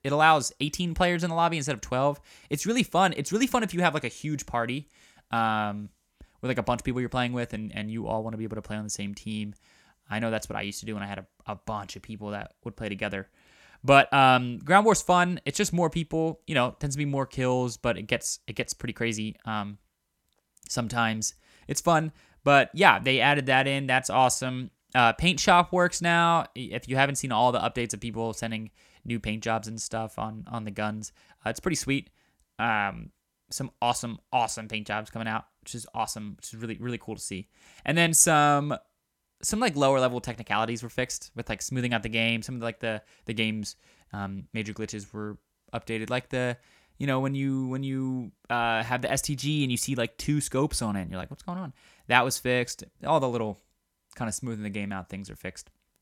it allows 18 players in the lobby instead of 12. it's really fun it's really fun if you have like a huge party um, with like a bunch of people you're playing with and, and you all want to be able to play on the same team. I know that's what I used to do when I had a, a bunch of people that would play together. But um ground war's fun. It's just more people, you know, tends to be more kills, but it gets it gets pretty crazy um sometimes. It's fun. But yeah, they added that in. That's awesome. Uh paint shop works now. If you haven't seen all the updates of people sending new paint jobs and stuff on on the guns, uh, it's pretty sweet. Um some awesome, awesome paint jobs coming out, which is awesome. Which is really, really cool to see. And then some some like lower level technicalities were fixed with like smoothing out the game. Some of the, like the the game's um, major glitches were updated. Like the, you know, when you when you uh, have the STG and you see like two scopes on it, and you're like, what's going on? That was fixed. All the little kind of smoothing the game out things are fixed.